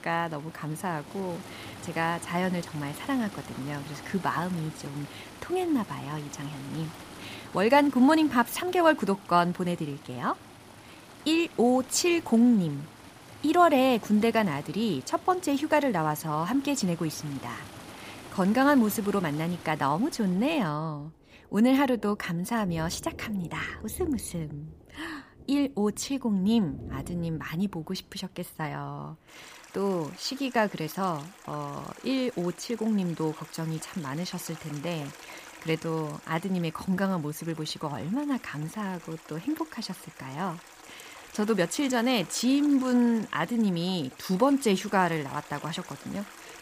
너무 감사하고 제가 자연을 정말 사랑하거든요. 그래서 그 마음이 좀 통했나봐요. 이정현님. 월간 굿모닝 밥 3개월 구독권 보내드릴게요. 1570님, 1월에 군대 간 아들이 첫 번째 휴가를 나와서 함께 지내고 있습니다. 건강한 모습으로 만나니까 너무 좋네요. 오늘 하루도 감사하며 시작합니다. 웃음 웃음. 1570님, 아드님, 많이 보고 싶으셨겠어요? 또, 시기가 그래서, 어, 1570님도 걱정이 참 많으셨을 텐데, 그래도 아드님의 건강한 모습을 보시고 얼마나 감사하고 또 행복하셨을까요? 저도 며칠 전에 지인분 아드님이 두 번째 휴가를 나왔다고 하셨거든요.